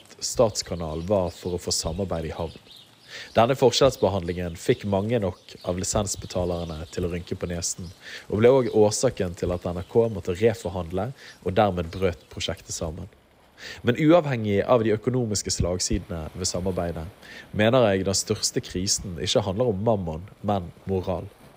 Statskanalen var for å få samarbeid i havn. Denne forskjellsbehandlingen fikk mange nok av lisensbetalerne til å rynke på nesen, og ble òg årsaken til at NRK måtte reforhandle og dermed brøt prosjektet sammen. Men uavhengig av de økonomiske slagsidene ved samarbeidet, mener jeg den største krisen ikke handler om mammon, men moral.